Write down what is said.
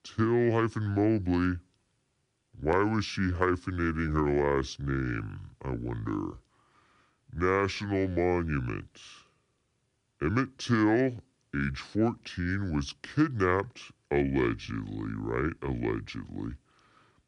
Till-Mobley. Why was she hyphenating her last name? I wonder. National Monument. Emmett Till, age 14, was kidnapped allegedly. Right? Allegedly,